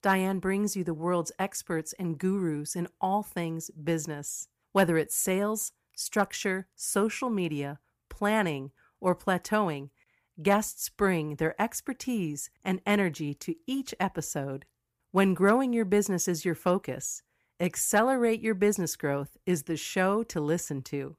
Diane brings you the world's experts and gurus in all things business, whether it's sales, structure, social media, planning, or plateauing, guests bring their expertise and energy to each episode. When growing your business is your focus, accelerate your business growth is the show to listen to.